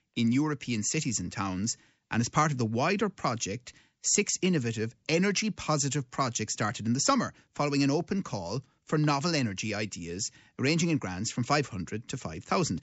in European cities and towns. And as part of the wider project, six innovative energy positive projects started in the summer following an open call for novel energy ideas ranging in grants from 500 to 5000